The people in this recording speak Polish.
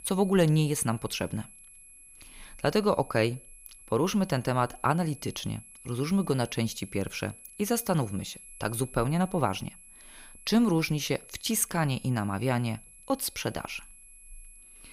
co w ogóle nie jest nam potrzebne. Dlatego, ok, poruszmy ten temat analitycznie. Rozróżmy go na części pierwsze i zastanówmy się tak zupełnie na poważnie, czym różni się wciskanie i namawianie od sprzedaży.